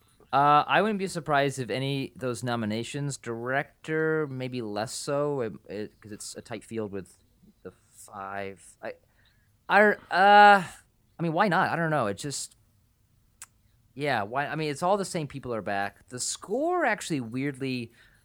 Uh, i wouldn't be surprised if any those nominations director maybe less so because it, it, it's a tight field with the five i i, uh, I mean why not i don't know it's just yeah why i mean it's all the same people are back the score actually weirdly